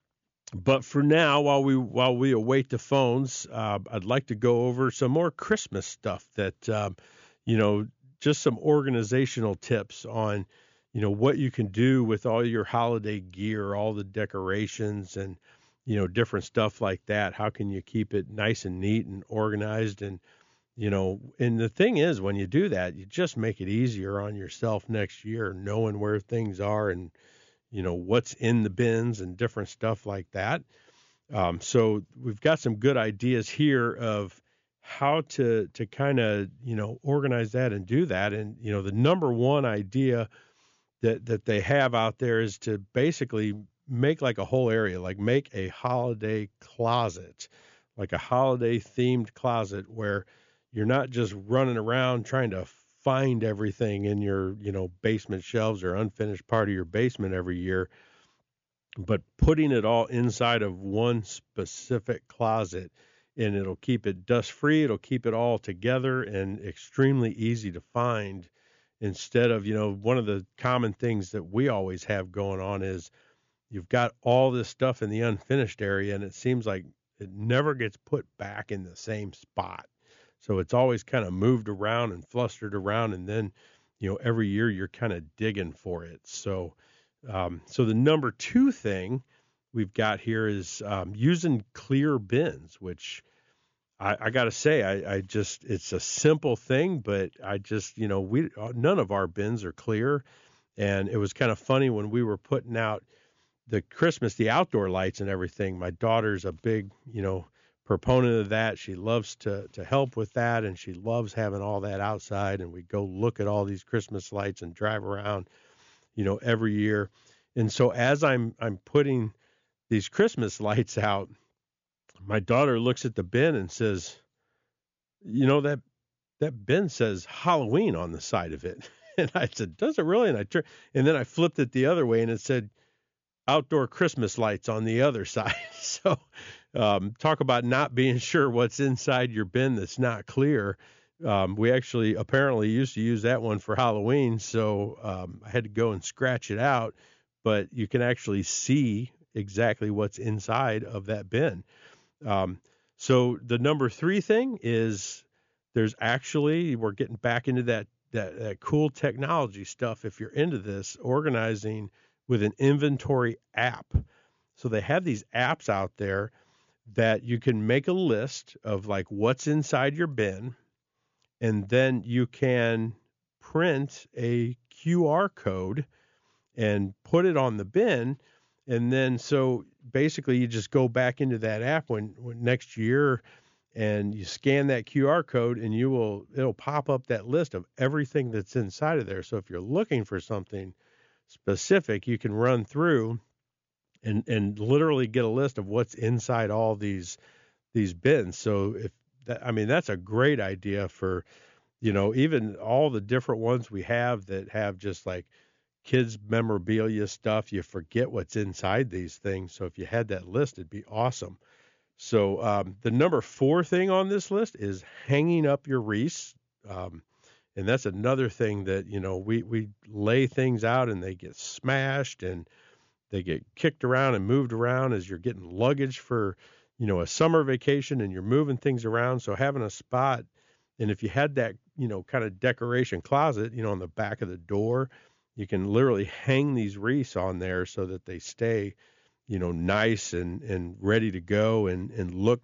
but for now, while we while we await the phones, uh, I'd like to go over some more Christmas stuff that um, you know just some organizational tips on you know what you can do with all your holiday gear all the decorations and you know different stuff like that how can you keep it nice and neat and organized and you know and the thing is when you do that you just make it easier on yourself next year knowing where things are and you know what's in the bins and different stuff like that um, so we've got some good ideas here of how to to kind of, you know, organize that and do that and you know the number one idea that that they have out there is to basically make like a whole area, like make a holiday closet, like a holiday themed closet where you're not just running around trying to find everything in your, you know, basement shelves or unfinished part of your basement every year, but putting it all inside of one specific closet and it'll keep it dust-free, it'll keep it all together, and extremely easy to find. instead of, you know, one of the common things that we always have going on is you've got all this stuff in the unfinished area, and it seems like it never gets put back in the same spot. so it's always kind of moved around and flustered around, and then, you know, every year you're kind of digging for it. so, um, so the number two thing we've got here is um, using clear bins, which, I, I gotta say, I, I just—it's a simple thing, but I just—you know—we none of our bins are clear, and it was kind of funny when we were putting out the Christmas, the outdoor lights and everything. My daughter's a big, you know, proponent of that. She loves to to help with that, and she loves having all that outside. And we go look at all these Christmas lights and drive around, you know, every year. And so as I'm I'm putting these Christmas lights out. My daughter looks at the bin and says, "You know that that bin says Halloween on the side of it." And I said, "Does it really?" And I turned, and then I flipped it the other way, and it said, "Outdoor Christmas lights" on the other side. So, um, talk about not being sure what's inside your bin. That's not clear. Um, we actually apparently used to use that one for Halloween, so um, I had to go and scratch it out. But you can actually see exactly what's inside of that bin. Um so the number 3 thing is there's actually we're getting back into that, that that cool technology stuff if you're into this organizing with an inventory app. So they have these apps out there that you can make a list of like what's inside your bin and then you can print a QR code and put it on the bin and then so basically you just go back into that app when, when next year and you scan that QR code and you will it'll pop up that list of everything that's inside of there so if you're looking for something specific you can run through and and literally get a list of what's inside all these these bins so if that i mean that's a great idea for you know even all the different ones we have that have just like Kids memorabilia stuff—you forget what's inside these things. So if you had that list, it'd be awesome. So um, the number four thing on this list is hanging up your wreaths, um, and that's another thing that you know we we lay things out and they get smashed and they get kicked around and moved around as you're getting luggage for you know a summer vacation and you're moving things around. So having a spot, and if you had that you know kind of decoration closet, you know on the back of the door. You can literally hang these wreaths on there so that they stay, you know, nice and, and ready to go and, and look